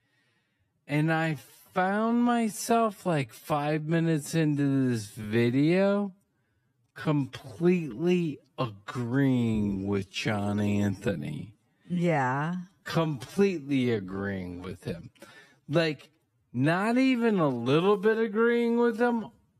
and i found myself like 5 minutes into this video Completely agreeing with John Anthony, yeah. Completely agreeing with him, like not even a little bit agreeing with him,